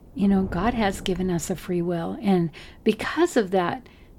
you know god has given us a free will and because of that